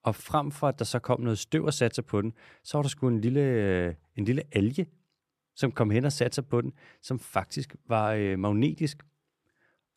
Og frem for, at der så kom noget støv og satte sig på den, så var der sgu en lille, øh, en lille alge, som kom hen og satte sig på den, som faktisk var øh, magnetisk.